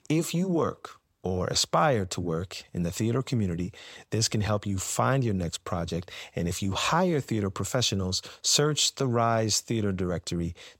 If you work or aspire to work in the theater community, this can help you find your next project. And if you hire theater professionals, search the Rise Theater directory